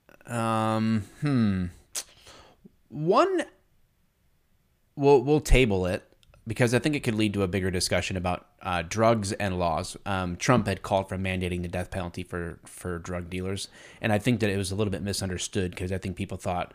Um, hmm. One, we'll, we'll table it because I think it could lead to a bigger discussion about uh, drugs and laws. Um, Trump had called for mandating the death penalty for, for drug dealers. And I think that it was a little bit misunderstood because I think people thought,